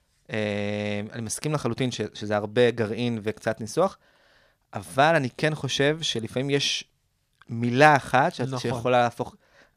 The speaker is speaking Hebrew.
אני מסכים לחלוטין שזה הרבה גרעין וקצת ניסוח, אבל אני כן חושב שלפעמים יש מילה אחת שיכולה